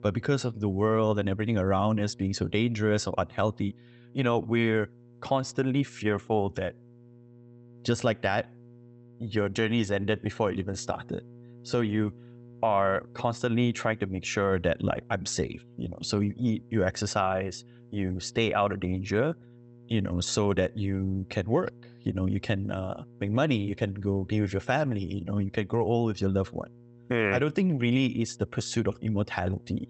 but because of the world and everything around us being so dangerous or unhealthy you know we're constantly fearful that just like that your journey is ended before it even started so you are constantly trying to make sure that like i'm safe you know so you eat you exercise you stay out of danger you know, so that you can work. You know, you can uh make money. You can go be with your family. You know, you can grow old with your loved one. Hmm. I don't think really is the pursuit of immortality